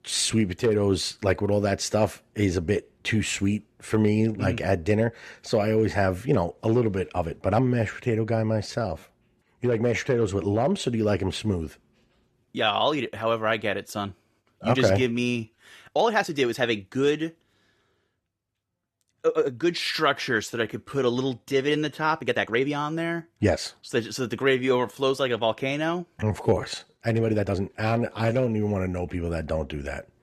Sweet potatoes, like with all that stuff, is a bit too sweet for me, like mm-hmm. at dinner. So I always have, you know, a little bit of it. But I'm a mashed potato guy myself. You like mashed potatoes with lumps or do you like them smooth? Yeah, I'll eat it however I get it, son. You okay. just give me, all it has to do is have a good. A, a good structure so that i could put a little divot in the top and get that gravy on there yes so that, so that the gravy overflows like a volcano of course anybody that doesn't i don't even want to know people that don't do that